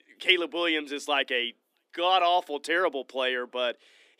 Caleb Williams is like a god awful, terrible player, but